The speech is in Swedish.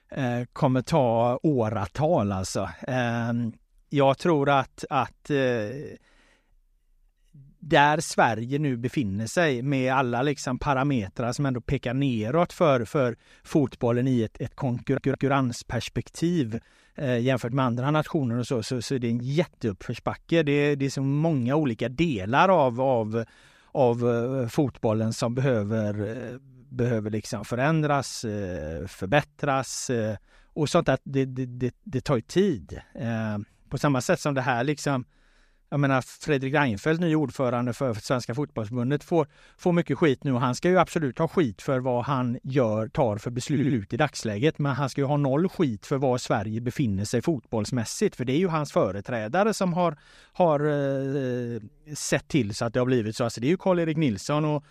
eh, kommer ta åratal. Alltså. Eh, jag tror att, att eh, där Sverige nu befinner sig med alla liksom, parametrar som ändå pekar neråt för, för fotbollen i ett, ett konkurrensperspektiv eh, jämfört med andra nationer och så, så, så är det en jätteuppförsbacke. Det, det är så många olika delar av, av, av fotbollen som behöver eh, behöver liksom förändras, förbättras och sånt att Det, det, det, det tar ju tid. På samma sätt som det här liksom jag menar, Fredrik Reinfeldt, ny ordförande för Svenska Fotbollsbundet får, får mycket skit nu och han ska ju absolut ha skit för vad han gör, tar för beslut i dagsläget. Men han ska ju ha noll skit för var Sverige befinner sig fotbollsmässigt. För det är ju hans företrädare som har, har eh, sett till så att det har blivit så. Alltså det är ju Karl-Erik Nilsson och,